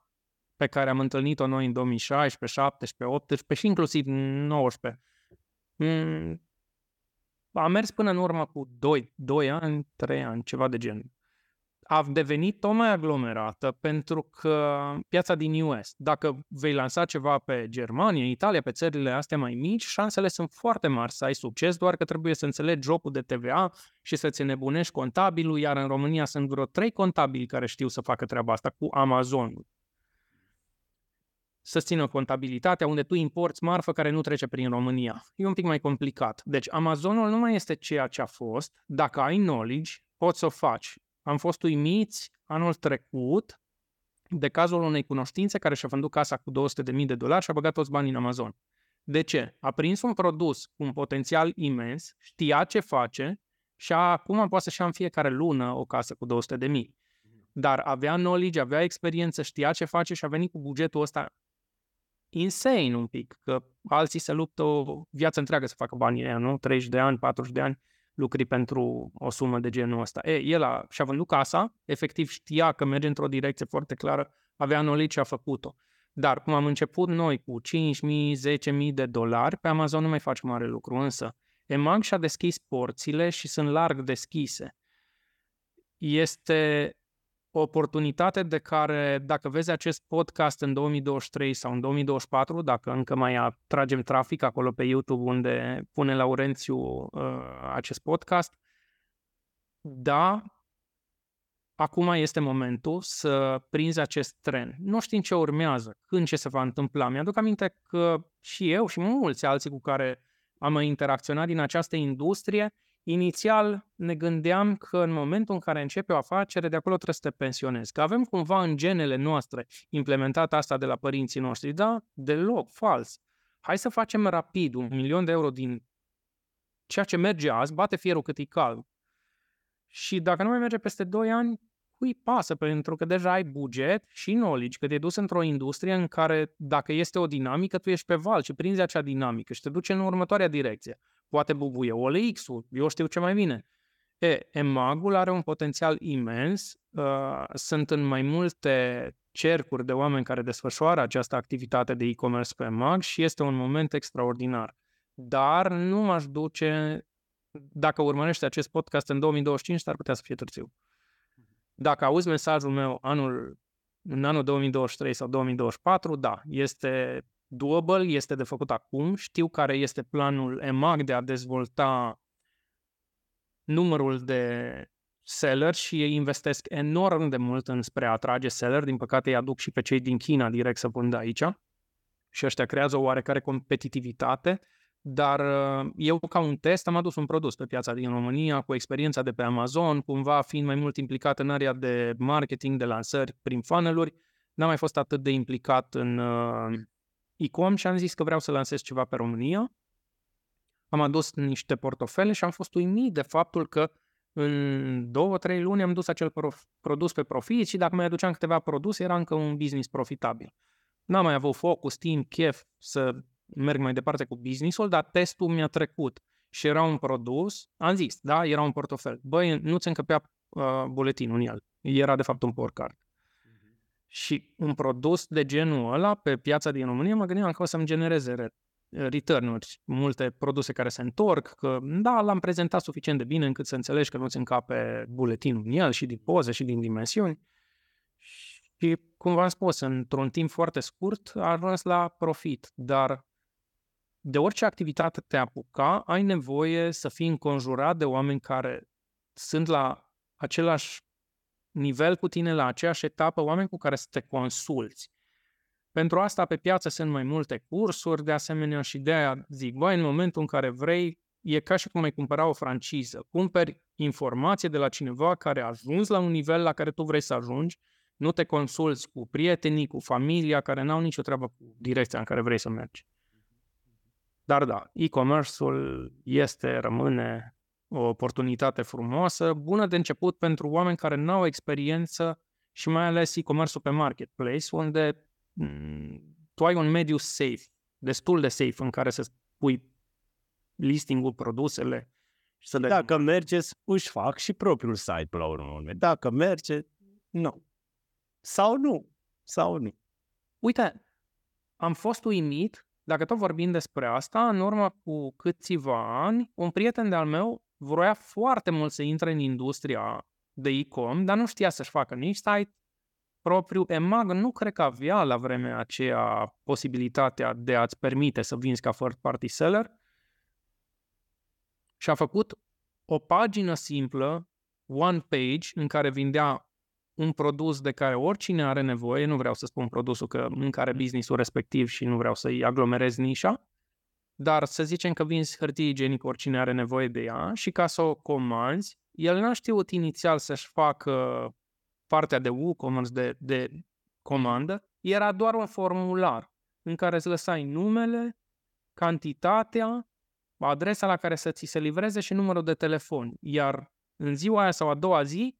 pe care am întâlnit-o noi în 2016, 2017, 2018 și inclusiv 2019. A mers până în urmă cu 2, 2 ani, 3 ani, ceva de genul a devenit tot mai aglomerată pentru că piața din US, dacă vei lansa ceva pe Germania, Italia, pe țările astea mai mici, șansele sunt foarte mari să ai succes, doar că trebuie să înțelegi jocul de TVA și să ți nebunești contabilul, iar în România sunt vreo trei contabili care știu să facă treaba asta cu Amazon. Să țină contabilitatea unde tu importi marfă care nu trece prin România. E un pic mai complicat. Deci Amazonul nu mai este ceea ce a fost. Dacă ai knowledge, poți să o faci. Am fost uimiți anul trecut de cazul unei cunoștințe care și-a vândut casa cu 200.000 de dolari și a băgat toți banii în Amazon. De ce? A prins un produs cu un potențial imens, știa ce face și acum poate să și am fiecare lună o casă cu 200.000. Dar avea knowledge, avea experiență, știa ce face și a venit cu bugetul ăsta insane un pic, că alții se luptă o viață întreagă să facă bani, nu 30 de ani, 40 de ani lucri pentru o sumă de genul ăsta. Ei, el a, și-a vândut casa, efectiv știa că merge într-o direcție foarte clară, avea anulit și a făcut-o. Dar cum am început noi cu 5.000, 10.000 de dolari, pe Amazon nu mai faci mare lucru, însă EMAG și-a deschis porțile și sunt larg deschise. Este oportunitate de care, dacă vezi acest podcast în 2023 sau în 2024, dacă încă mai tragem trafic acolo pe YouTube, unde pune Laurențiu uh, acest podcast, da, acum este momentul să prinzi acest tren. Nu știu ce urmează, când, ce se va întâmpla. Mi-aduc aminte că și eu și mulți alții cu care am interacționat din această industrie. Inițial ne gândeam că în momentul în care începe o afacere, de acolo trebuie să te pensionezi. Că avem cumva în genele noastre implementat asta de la părinții noștri, da? Deloc, fals. Hai să facem rapid un milion de euro din ceea ce merge azi, bate fierul cât e calb. Și dacă nu mai merge peste 2 ani, cui pasă? Pentru că deja ai buget și knowledge, că te dus într-o industrie în care dacă este o dinamică, tu ești pe val și prinzi acea dinamică și te duce în următoarea direcție poate bubuie OLX-ul, eu știu ce mai vine. E, Magul are un potențial imens, uh, sunt în mai multe cercuri de oameni care desfășoară această activitate de e-commerce pe mag și este un moment extraordinar. Dar nu m-aș duce, dacă urmărește acest podcast în 2025, ar putea să fie târziu. Dacă auzi mesajul meu anul, în anul 2023 sau 2024, da, este Double este de făcut acum, știu care este planul EMAC de a dezvolta numărul de seller și ei investesc enorm de mult înspre a atrage seller, din păcate îi aduc și pe cei din China direct să pun de aici și ăștia creează o oarecare competitivitate, dar eu ca un test am adus un produs pe piața din România cu experiența de pe Amazon, cumva fiind mai mult implicat în area de marketing, de lansări prin funneluri. n-am mai fost atât de implicat în... Icom și am zis că vreau să lansez ceva pe România. Am adus niște portofele și am fost uimit de faptul că în două 3 luni am dus acel pro- produs pe profit, și dacă mai aduceam câteva produse era încă un business profitabil. N-am mai avut focus, timp, chef să merg mai departe cu businessul, dar testul mi-a trecut și era un produs. Am zis, da, era un portofel. Băi, nu ți încăpea uh, buletinul în el. Era de fapt un porcard. Și un produs de genul ăla pe piața din România, mă gândeam că o să-mi genereze return multe produse care se întorc, că da, l-am prezentat suficient de bine încât să înțelegi că nu-ți încape buletinul în el și din poze și din dimensiuni. Și, cum v-am spus, într-un timp foarte scurt a ajuns la profit, dar de orice activitate te apuca, ai nevoie să fii înconjurat de oameni care sunt la același Nivel cu tine la aceeași etapă, oameni cu care să te consulți. Pentru asta, pe piață sunt mai multe cursuri, de asemenea, și de aia zic, voi, în momentul în care vrei, e ca și cum ai cumpăra o franciză, cumperi informație de la cineva care a ajuns la un nivel la care tu vrei să ajungi, nu te consulți cu prietenii, cu familia, care n-au nicio treabă cu direcția în care vrei să mergi. Dar da, e-commerce-ul este, rămâne o oportunitate frumoasă, bună de început pentru oameni care n au experiență și mai ales e comerțul pe marketplace, unde m- tu ai un mediu safe, destul de safe, în care să pui listingul produsele. Și să le... Dacă merge, își fac și propriul site, pe la urmă. Dacă merge, nu. Sau nu. Sau nu. Uite, am fost uimit, dacă tot vorbim despre asta, în urmă cu câțiva ani, un prieten de-al meu vroia foarte mult să intre în industria de e-com, dar nu știa să-și facă nici site propriu. Emag nu cred că avea la vremea aceea posibilitatea de a-ți permite să vinzi ca first party seller și a făcut o pagină simplă, one page, în care vindea un produs de care oricine are nevoie, nu vreau să spun produsul că în care business-ul respectiv și nu vreau să-i aglomerez nișa, dar să zicem că vinzi hârtie igienică, oricine are nevoie de ea, și ca să o comanzi, el n-a știut inițial să-și facă partea de U, comanzi de, de comandă. Era doar un formular în care îți lăsai numele, cantitatea, adresa la care să ți se livreze și numărul de telefon. Iar în ziua aia sau a doua zi,